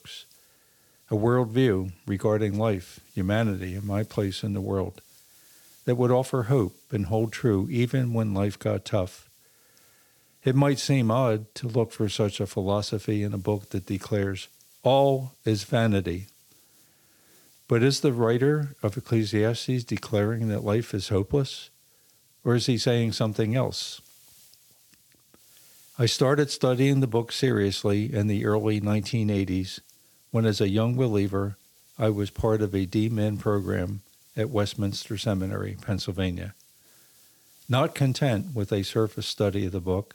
a worldview regarding life, humanity, and my place in the world, that would offer hope and hold true even when life got tough. It might seem odd to look for such a philosophy in a book that declares, All is vanity. But is the writer of Ecclesiastes declaring that life is hopeless? Or is he saying something else? I started studying the book seriously in the early 1980s when, as a young believer, I was part of a D-Men program at Westminster Seminary, Pennsylvania. Not content with a surface study of the book